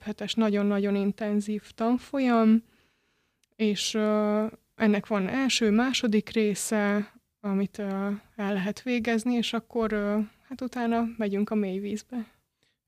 hetes, nagyon-nagyon intenzív tanfolyam, és uh, ennek van első, második része, amit uh, el lehet végezni, és akkor uh, hát utána megyünk a mély vízbe.